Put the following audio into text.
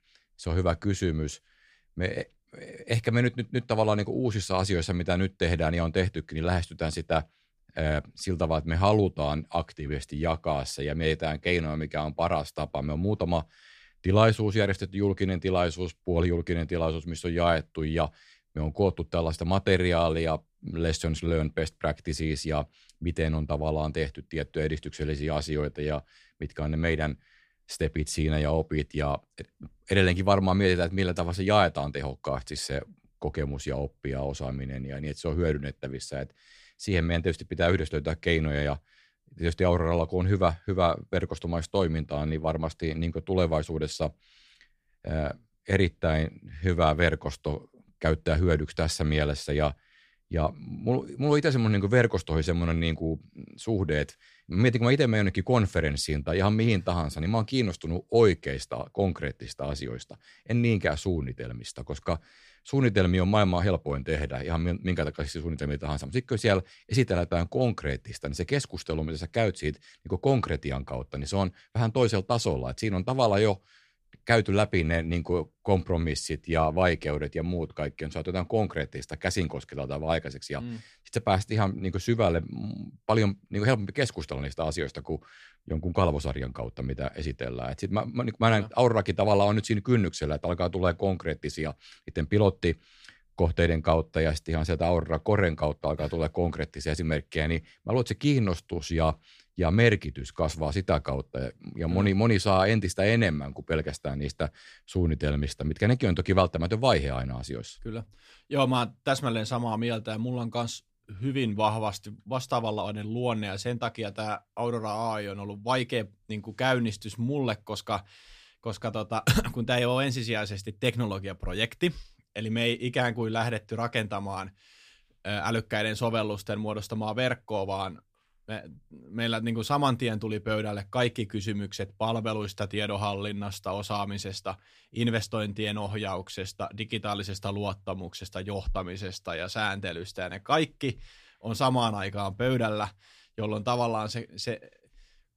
se on hyvä kysymys. Me, ehkä me nyt, nyt, nyt tavallaan niin uusissa asioissa, mitä nyt tehdään ja niin on tehtykin, niin lähestytään sitä siltä että me halutaan aktiivisesti jakaa se ja mietitään keinoja, mikä on paras tapa. Me on muutama tilaisuus, järjestetty julkinen tilaisuus, puolijulkinen tilaisuus, missä on jaettu ja me on koottu tällaista materiaalia, lessons learned, best practices ja miten on tavallaan tehty tiettyjä edistyksellisiä asioita ja mitkä on ne meidän stepit siinä ja opit ja edelleenkin varmaan mietitään, että millä tavalla se jaetaan tehokkaasti se kokemus ja oppia osaaminen ja niin, että se on hyödynnettävissä. että siihen meidän tietysti pitää yhdessä keinoja ja tietysti Auroralla, kun on hyvä, hyvä niin varmasti niin tulevaisuudessa ää, erittäin hyvä verkosto käyttää hyödyksi tässä mielessä. Ja, ja mulla, mulla, on itse semmoinen niin verkosto ja niin suhde, että mä mietin, kun mä itse menen konferenssiin tai ihan mihin tahansa, niin mä olen kiinnostunut oikeista, konkreettista asioista. En niinkään suunnitelmista, koska Suunnitelmia on maailman helpoin tehdä, ihan minkä takaisin suunnitelmia tahansa. Sitten kun siellä esitellään jotain konkreettista, niin se keskustelu, mitä sä käyt siitä niin konkretian kautta, niin se on vähän toisella tasolla. Että siinä on tavallaan jo käyty läpi ne niin kuin, kompromissit ja vaikeudet ja muut kaikki, on saatu jotain konkreettista käsin kosketelta aikaiseksi, mm. sitten sä ihan niin kuin, syvälle, paljon niin kuin, helpompi keskustella niistä asioista, kuin jonkun kalvosarjan kautta, mitä esitellään. Sitten mä, mä, niin mä näen, että Aurorakin tavallaan on nyt siinä kynnyksellä, että alkaa tulla konkreettisia niiden pilottikohteiden kautta, ja sitten ihan sieltä Aurora koren kautta alkaa tulla konkreettisia esimerkkejä, niin mä luot sen kiinnostus ja ja merkitys kasvaa sitä kautta ja moni, moni, saa entistä enemmän kuin pelkästään niistä suunnitelmista, mitkä nekin on toki välttämätön vaihe aina asioissa. Kyllä. Joo, mä oon täsmälleen samaa mieltä ja mulla on myös hyvin vahvasti vastaavanlainen luonne ja sen takia tämä Aurora A on ollut vaikea niinku, käynnistys mulle, koska, koska tota, kun tämä ei ole ensisijaisesti teknologiaprojekti, eli me ei ikään kuin lähdetty rakentamaan älykkäiden sovellusten muodostamaa verkkoa, vaan, me, meillä niin kuin saman tien tuli pöydälle kaikki kysymykset palveluista, tiedonhallinnasta, osaamisesta, investointien ohjauksesta, digitaalisesta luottamuksesta, johtamisesta ja sääntelystä ja ne kaikki on samaan aikaan pöydällä, jolloin tavallaan se, se